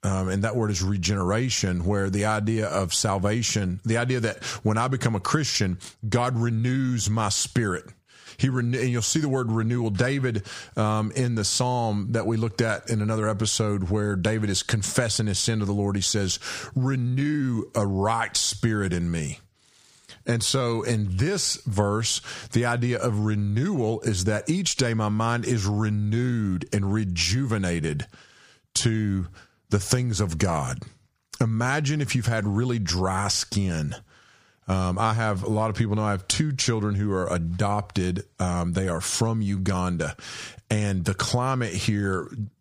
um, and that word is regeneration, where the idea of salvation, the idea that when I become a Christian, God renews my spirit he rene- and you'll see the word renewal David um, in the psalm that we looked at in another episode where David is confessing his sin to the Lord he says, "Renew a right spirit in me." And so in this verse, the idea of renewal is that each day my mind is renewed and rejuvenated. To the things of God. Imagine if you've had really dry skin. Um, I have a lot of people know I have two children who are adopted. Um, they are from Uganda. And the climate here